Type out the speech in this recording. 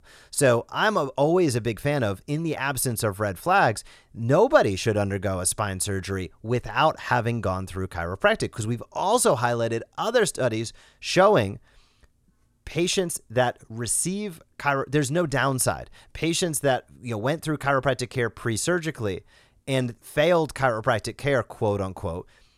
So I'm always a big fan of, in the absence of red flags, nobody should undergo a spine surgery without having gone through chiropractic, because we've also highlighted other studies showing patients that receive chiro- there's no downside patients that you know went through chiropractic care pre-surgically and failed chiropractic care quote unquote